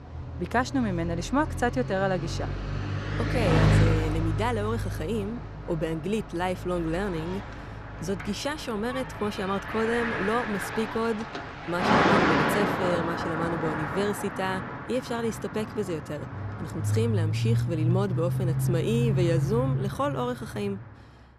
ביקשנו ממנה לשמוע קצת יותר על הגישה. אוקיי, okay, אז uh, למידה לאורך החיים, או באנגלית Life Long Learning, זאת גישה שאומרת, כמו שאמרת קודם, לא מספיק עוד מה שלמדנו בבית ספר, מה שלמדנו באוניברסיטה. אי אפשר להסתפק בזה יותר. אנחנו צריכים להמשיך וללמוד באופן עצמאי ויזום לכל אורך החיים.